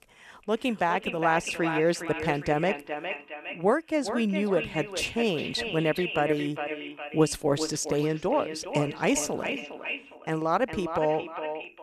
looking back at the last three years of the pandemic, work as we knew it had changed when everybody was forced to stay indoors and isolate. And a lot of people